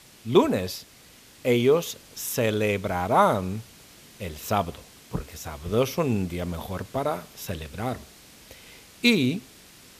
lunes, ellos celebrarán el sábado porque sábado es un día mejor para celebrar. Y